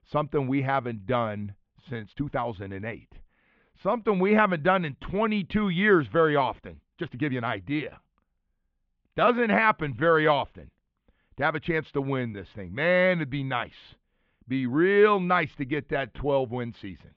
something we haven't done since 2008 something we haven't done in 22 years very often just to give you an idea doesn't happen very often to have a chance to win this thing man it would be nice be real nice to get that 12 win season